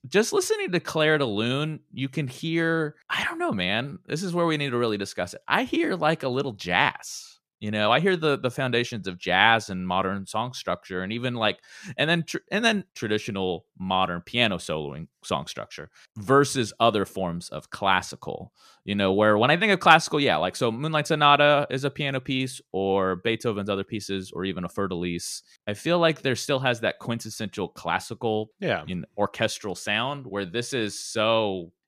just listening to claire de loon you can hear i don't know man this is where we need to really discuss it i hear like a little jazz you know i hear the, the foundations of jazz and modern song structure and even like and then tr- and then traditional modern piano soloing song structure versus other forms of classical you know where when i think of classical yeah like so moonlight sonata is a piano piece or beethoven's other pieces or even a fertilise. i feel like there still has that quintessential classical yeah. in orchestral sound where this is so